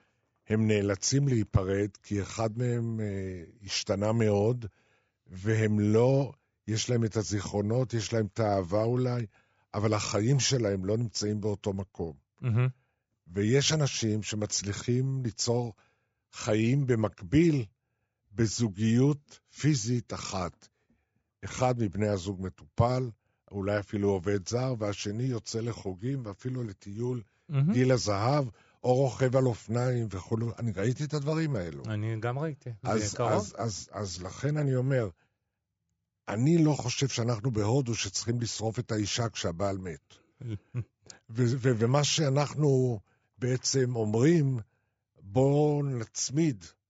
הם נאלצים להיפרד כי אחד מהם אה, השתנה מאוד, והם לא, יש להם את הזיכרונות, יש להם את האהבה אולי, אבל החיים שלהם לא נמצאים באותו מקום. Mm-hmm. ויש אנשים שמצליחים ליצור חיים במקביל בזוגיות פיזית אחת. אחד מבני הזוג מטופל, אולי אפילו עובד זר, והשני יוצא לחוגים, ואפילו לטיול גיל mm-hmm. הזהב, או רוכב על אופניים וכו'. וחול... אני ראיתי את הדברים האלו. אני גם ראיתי, אז, זה קרוב. אז, אז, אז לכן אני אומר, אני לא חושב שאנחנו בהודו, שצריכים לשרוף את האישה כשהבעל מת. ו- ו- ו- ומה שאנחנו בעצם אומרים, בואו נצמיד